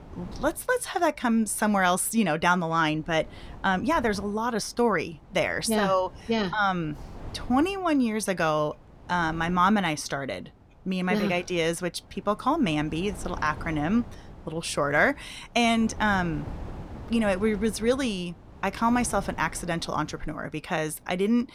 "Let's let's have that come somewhere else, you know, down the line." But um, yeah, there's a lot of story there. Yeah. So, yeah. um, 21 years ago, uh, my mom and I started me and my yeah. big ideas, which people call Mamby. This little acronym, a little shorter, and um, you know, it was really i call myself an accidental entrepreneur because i didn't